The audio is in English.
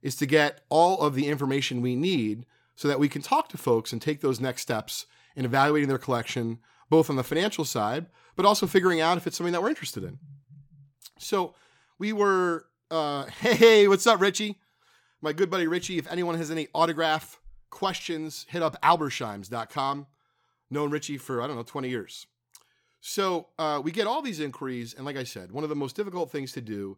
is to get all of the information we need so that we can talk to folks and take those next steps. And evaluating their collection, both on the financial side, but also figuring out if it's something that we're interested in. So we were, uh, hey, hey, what's up, Richie? My good buddy Richie, if anyone has any autograph questions, hit up albersheims.com. Known Richie for, I don't know, 20 years. So uh, we get all these inquiries. And like I said, one of the most difficult things to do